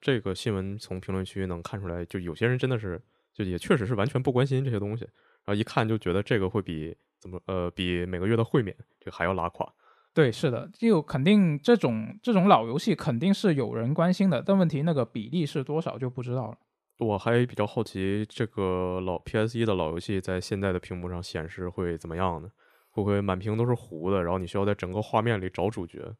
这个新闻从评论区能看出来，就有些人真的是就也确实是完全不关心这些东西，然后一看就觉得这个会比怎么呃比每个月的会免这个还要拉垮。对，是的，就肯定这种这种老游戏肯定是有人关心的，但问题那个比例是多少就不知道了。我还比较好奇，这个老 P S 一的老游戏在现在的屏幕上显示会怎么样呢？会不会满屏都是糊的？然后你需要在整个画面里找主